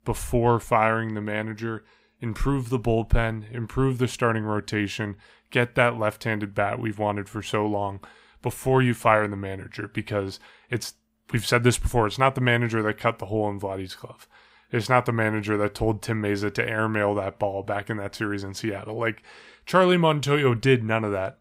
before firing the manager, improve the bullpen, improve the starting rotation, get that left handed bat we've wanted for so long before you fire the manager because it's – we've said this before. It's not the manager that cut the hole in Vlady's glove. It's not the manager that told Tim Mesa to airmail that ball back in that series in Seattle. Like, Charlie Montoyo did none of that.